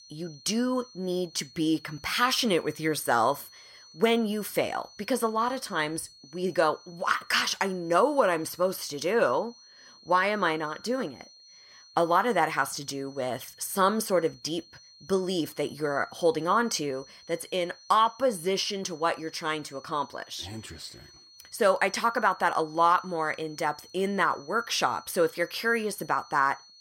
you do need to be compassionate with yourself when you fail. Because a lot of times we go, w- gosh, I know what I'm supposed to do. Why am I not doing it? A lot of that has to do with some sort of deep belief that you're holding on to that's in opposition to what you're trying to accomplish. Interesting. So, I talk about that a lot more in depth in that workshop. So, if you're curious about that,